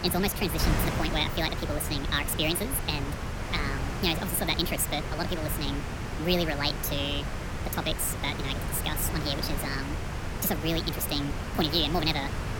And it's almost transitioned to the point where I feel like the people listening are experiences. And, um, you know, obviously, still have that interest, but a lot of people listening really relate to the topics that, you know, I get to discuss on here, which is, um, just a really interesting point of view and more than ever